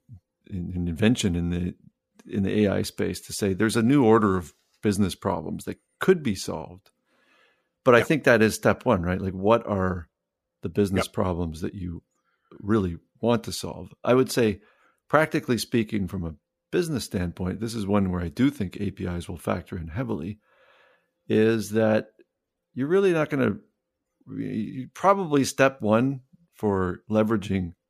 in, in invention in the. In the AI space, to say there's a new order of business problems that could be solved. But yeah. I think that is step one, right? Like, what are the business yeah. problems that you really want to solve? I would say, practically speaking, from a business standpoint, this is one where I do think APIs will factor in heavily, is that you're really not going to, probably step one for leveraging